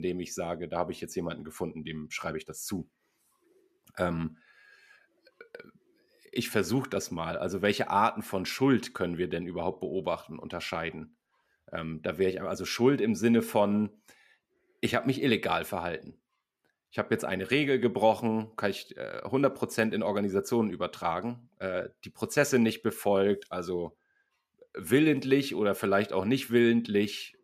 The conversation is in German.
ich sage, da habe ich jetzt jemanden gefunden, dem schreibe ich das zu. Ich versuche das mal. Also, welche Arten von Schuld können wir denn überhaupt beobachten und unterscheiden? Da wäre ich also Schuld im Sinne von: Ich habe mich illegal verhalten. Ich habe jetzt eine Regel gebrochen, kann ich 100% in Organisationen übertragen, die Prozesse nicht befolgt, also willentlich oder vielleicht auch nicht willentlich,